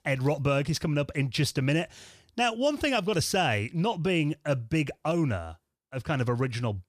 Ed Rotberg, he's coming up in just a minute. Now, one thing I've got to say, not being a big owner of kind of original